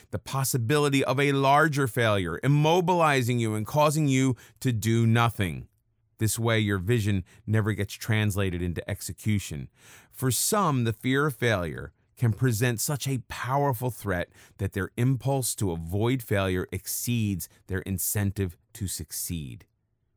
the possibility of a larger failure, immobilizing you and causing you to do nothing. This way, your vision never gets translated into execution. For some, the fear of failure can present such a powerful threat that their impulse to avoid failure exceeds their incentive to succeed.